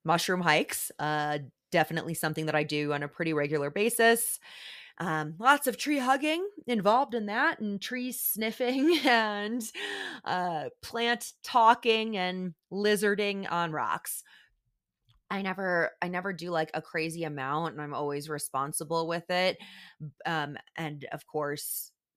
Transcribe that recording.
Mushroom hikes, uh, definitely something that I do on a pretty regular basis. Um, lots of tree hugging involved in that and tree sniffing and uh, plant talking and lizarding on rocks. I never I never do like a crazy amount and I'm always responsible with it. Um, and of course,